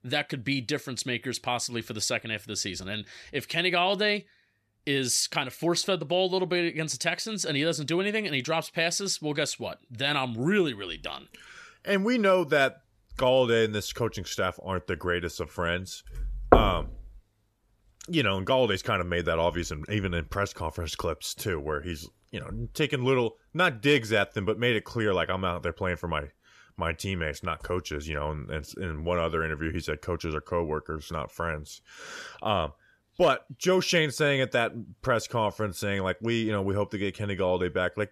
that could be difference makers possibly for the second half of the season? And if Kenny Galladay is kind of force fed the ball a little bit against the Texans and he doesn't do anything and he drops passes, well, guess what? Then I'm really, really done. And we know that Galladay and this coaching staff aren't the greatest of friends. Um, you know, and Galladay's kind of made that obvious even in press conference clips too, where he's, you know, taking little, not digs at them, but made it clear like I'm out there playing for my. My teammates, not coaches, you know. And, and in one other interview, he said coaches are coworkers, not friends. Um, but Joe Shane saying at that press conference, saying like we, you know, we hope to get Kenny Galladay back.